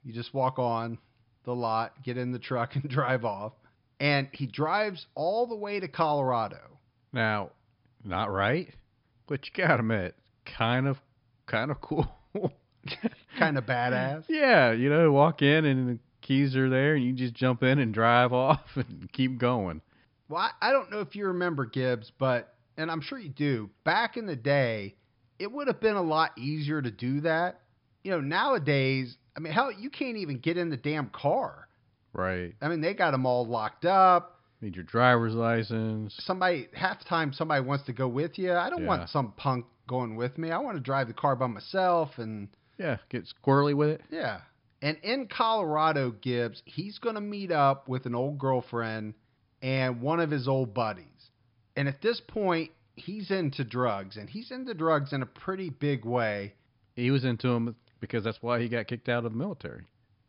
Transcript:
you just walk on the lot get in the truck and drive off and he drives all the way to colorado now not right but you got him kind of kind of cool kind of badass. Yeah, you know, walk in and the keys are there and you just jump in and drive off and keep going. Well, I, I don't know if you remember Gibbs, but and I'm sure you do. Back in the day, it would have been a lot easier to do that. You know, nowadays, I mean, how you can't even get in the damn car. Right. I mean, they got them all locked up. Need your driver's license. Somebody half time somebody wants to go with you. I don't yeah. want some punk going with me. I want to drive the car by myself and yeah, gets squirrely with it. Yeah. And in Colorado, Gibbs, he's going to meet up with an old girlfriend and one of his old buddies. And at this point, he's into drugs and he's into drugs in a pretty big way. He was into them because that's why he got kicked out of the military.